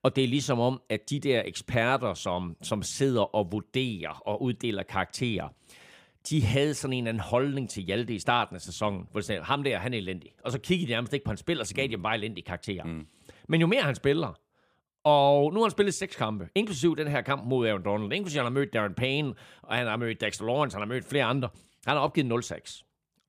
Og det er ligesom om, at de der eksperter, som, som sidder og vurderer og uddeler karakterer, de havde sådan en, en holdning til Hjalte i starten af sæsonen, hvor det sagde, ham der, han er elendig. Og så kiggede de nærmest ikke på hans spil, og så gav de ham bare elendige karakterer. Mm. Men jo mere han spiller, og nu har han spillet seks kampe, inklusive den her kamp mod Aaron Donald, inklusive han har mødt Darren Payne, og han har mødt Dexter Lawrence, han har mødt flere andre. Han har opgivet 0-6.